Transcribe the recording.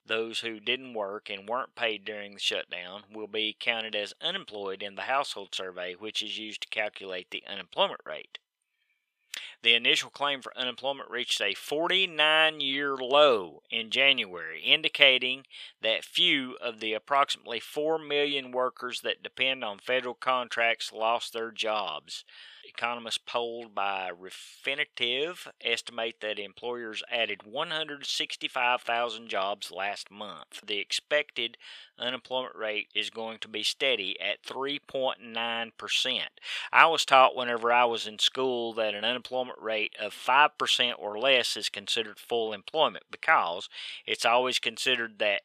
those who didn't work and weren't paid during the shutdown will be counted as unemployed in the household survey which is used to calculate the unemployment rate the initial claim for unemployment reached a forty nine year low in January, indicating that few of the approximately four million workers that depend on federal contracts lost their jobs. Economists polled by Refinitiv estimate that employers added 165,000 jobs last month. The expected unemployment rate is going to be steady at 3.9%. I was taught whenever I was in school that an unemployment rate of 5% or less is considered full employment because it's always considered that